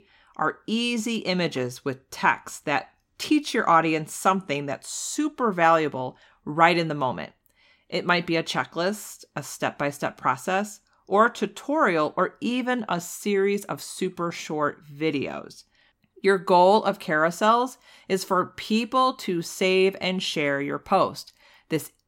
are easy images with text that teach your audience something that's super valuable right in the moment. It might be a checklist, a step by step process, or a tutorial, or even a series of super short videos. Your goal of carousels is for people to save and share your post. This